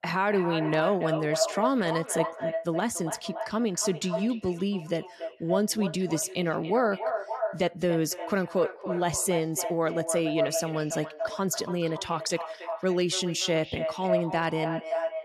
how do we know when there's trauma? And it's like the lessons keep coming. So, do you believe that once we do this inner work, that those quote-unquote lessons, or let's say, you know, someone's like constantly in a toxic relationship and calling that in